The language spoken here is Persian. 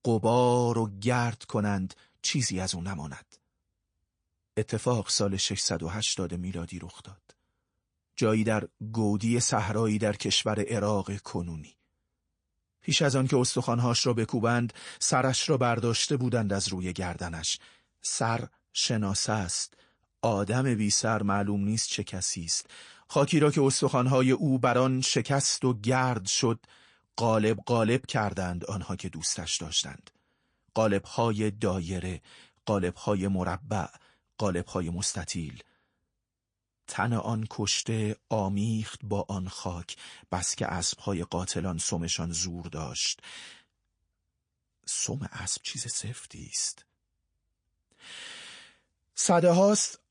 قبار و گرد کنند چیزی از او نماند. اتفاق سال 680 میلادی رخ داد. جایی در گودی صحرایی در کشور عراق کنونی. پیش از آن که استخوانهاش را بکوبند، سرش را برداشته بودند از روی گردنش. سر شناسه است. آدم بی سر معلوم نیست چه کسی است. خاکی را که استخوانهای او بر آن شکست و گرد شد، قالب قالب کردند آنها که دوستش داشتند. قالب‌های دایره، قالب‌های مربع، قالب‌های مستطیل، تن آن کشته آمیخت با آن خاک بس که اسبهای قاتلان سمشان زور داشت سم اسب چیز سفتی است صده هاست